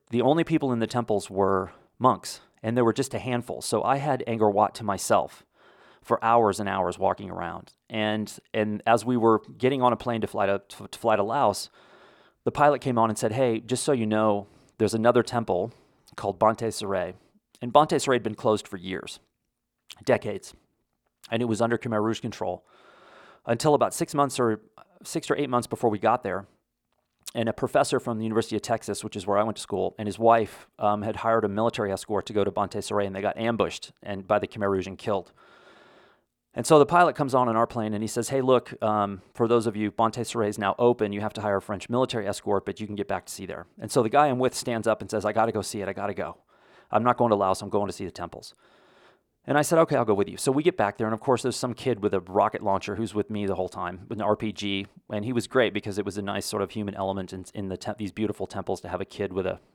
The only people in the temples were monks, and there were just a handful. So I had Angkor Wat to myself for hours and hours walking around. And, and as we were getting on a plane to fly to, to fly to Laos, the pilot came on and said, Hey, just so you know, there's another temple. Called Bonte And Bonte Saray had been closed for years, decades, and it was under Khmer Rouge control. Until about six months or six or eight months before we got there, and a professor from the University of Texas, which is where I went to school, and his wife um, had hired a military escort to go to Bonte and they got ambushed and by the Khmer Rouge and killed. And so the pilot comes on in our plane and he says, Hey, look, um, for those of you, Bonte Saray is now open. You have to hire a French military escort, but you can get back to see there. And so the guy I'm with stands up and says, I got to go see it. I got to go. I'm not going to Laos. I'm going to see the temples. And I said, OK, I'll go with you. So we get back there. And of course, there's some kid with a rocket launcher who's with me the whole time with an RPG. And he was great because it was a nice sort of human element in, in the te- these beautiful temples to have a kid with, a,